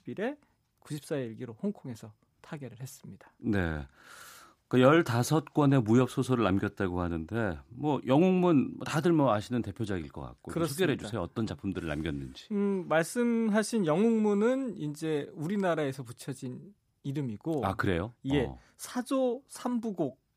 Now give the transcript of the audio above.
30일에 94일기로 홍콩에서 타결을 했습니다. 네. 그 15권의 무협 소설을 남겼다고 하는데 뭐 영웅문 다들 뭐 아시는 대표작일 것 같고 소개해 주세요. 어떤 작품들을 남겼는지. 음, 말씀하신 영웅문은 이제 우리나라에서 붙여진 이름이고 예, 아, 어. 사조 삼부곡